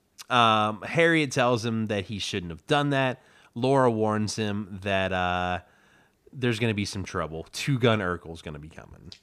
Um, Harriet tells him that he shouldn't have done that. Laura warns him that uh there's gonna be some trouble. Two gun is gonna be coming.